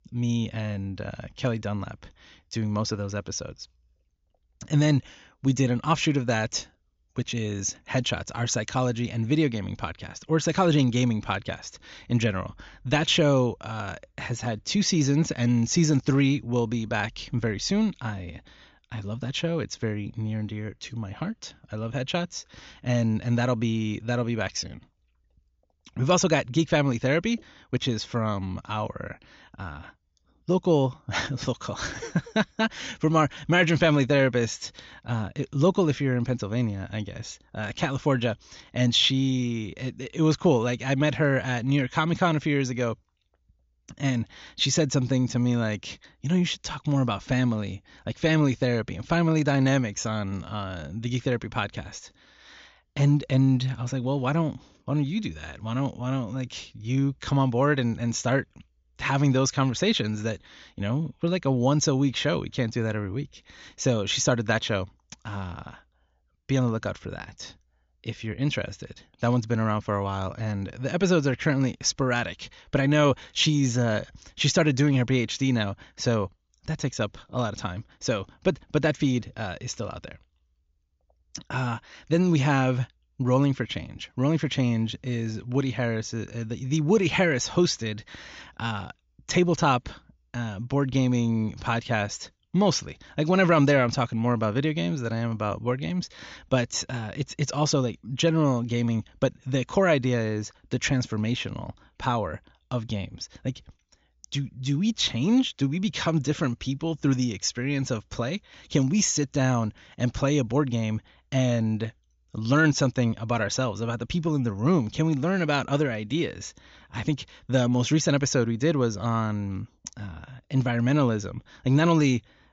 me and uh, Kelly Dunlap doing most of those episodes and then we did an offshoot of that which is headshots our psychology and video gaming podcast or psychology and gaming podcast in general that show uh, has had two seasons and season three will be back very soon I I love that show. It's very near and dear to my heart. I love headshots, and and that'll be that'll be back soon. We've also got Geek Family Therapy, which is from our uh, local local from our marriage and family therapist uh, local. If you're in Pennsylvania, I guess uh, Cat Laforgia, and she it, it was cool. Like I met her at New York Comic Con a few years ago and she said something to me like you know you should talk more about family like family therapy and family dynamics on uh, the geek therapy podcast and and i was like well why don't why don't you do that why don't why don't like you come on board and and start having those conversations that you know we're like a once a week show we can't do that every week so she started that show uh, be on the lookout for that if you're interested. That one's been around for a while and the episodes are currently sporadic, but I know she's uh she started doing her PhD now, so that takes up a lot of time. So, but but that feed uh is still out there. Uh then we have Rolling for Change. Rolling for Change is Woody Harris uh, the, the Woody Harris hosted uh tabletop uh board gaming podcast. Mostly like whenever I'm there, I'm talking more about video games than I am about board games, but uh, it's it's also like general gaming, but the core idea is the transformational power of games. like do do we change? do we become different people through the experience of play? Can we sit down and play a board game and learn something about ourselves about the people in the room? Can we learn about other ideas? I think the most recent episode we did was on uh, environmentalism like not only.